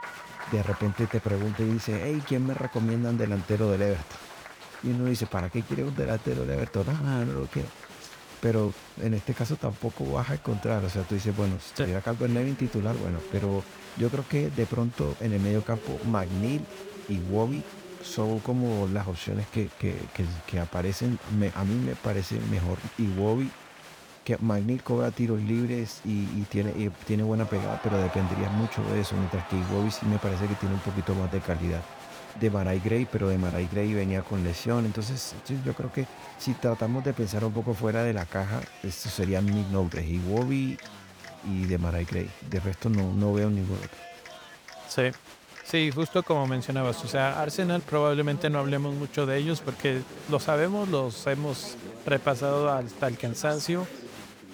de repente te pregunta y dice hey, quién me recomiendan delantero de everton y uno dice para qué quiere un delantero del everton nada no, no, no, no lo quiero pero en este caso tampoco vas a encontrar. O sea, tú dices, bueno, si sí. en titular, bueno. Pero yo creo que de pronto en el medio campo Magnil y Wobby son como las opciones que que, que que aparecen. A mí me parece mejor y Wobby, que Magnil cobra tiros libres y, y tiene y tiene buena pegada, pero dependería mucho de eso. Mientras que y Wobby sí me parece que tiene un poquito más de calidad. De Maray Gray, pero de Maray Gray venía con lesión. Entonces, yo yo creo que si tratamos de pensar un poco fuera de la caja, estos serían mis nombres: Iwobi y de Maray Gray. De resto, no no veo ningún otro. Sí, Sí, justo como mencionabas: o sea, Arsenal probablemente no hablemos mucho de ellos porque lo sabemos, los hemos repasado hasta el cansancio.